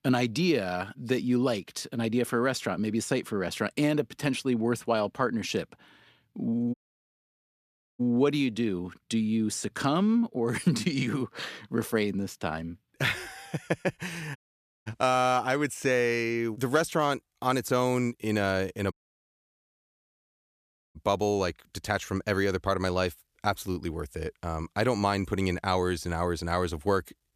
an idea that you liked—an idea for a restaurant, maybe a site for a restaurant—and a potentially worthwhile partnership, what do you do? Do you succumb or do you refrain this time? uh, I would say the restaurant on its own in a in a bubble, like detached from every other part of my life, absolutely worth it. Um, I don't mind putting in hours and hours and hours of work.